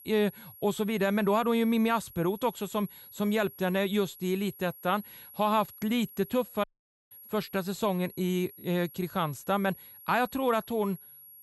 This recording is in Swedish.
eh, och så vidare. men då hade hon ju Mimmi också som, som hjälpte henne just i elitettan. har haft lite tuffare första säsongen i eh, Kristianstad. Men, ja, jag tror att hon,